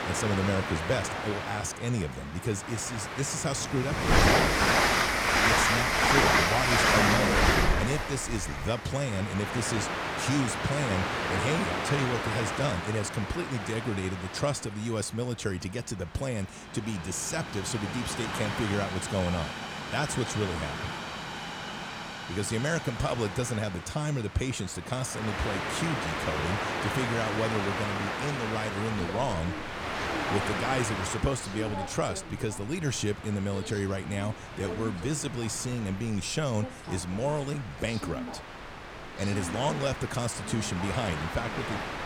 and some of the america's best, i will ask any of them, because just, this is how screwed up things are right now. it's not clear. the waters are muddied. and if this is the plan, and if this is q's plan, then hey, i'll tell you what it has done. it has completely degraded the trust of the u.s. military to get to the plan to be deceptive so the deep state can't figure out what's going on. that's what's really happened because the american public doesn't have the time or the patience to constantly play q decoding to figure out whether we're going to be in the right or in the wrong with the guys that we're supposed to be able to trust because the leadership in the military right now that we're visibly seeing and being shown is morally bankrupt and it has long left the constitution behind in fact what they've